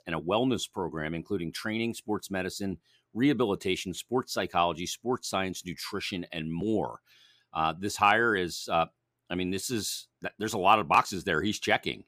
and a wellness program, including training, sports medicine, rehabilitation, sports psychology, sports science, nutrition, and more. Uh, this hire is, uh, I mean, this is. There's a lot of boxes there, he's checking.